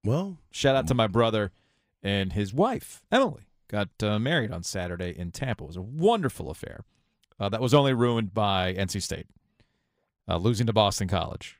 Well. Shout out to my brother and his wife, Emily. Got uh, married on Saturday in Tampa. It was a wonderful affair. Uh, that was only ruined by NC State uh, losing to Boston College.